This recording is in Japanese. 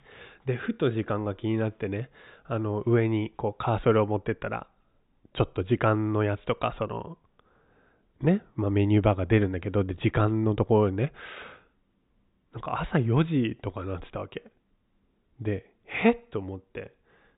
。で、ふと時間が気になってね、あの、上にこうカーソルを持ってったら、ちょっと時間のやつとか、その、ねまあ、メニューバーが出るんだけどで時間のところにねなんか朝4時とかなってたわけで「へっ!」と思って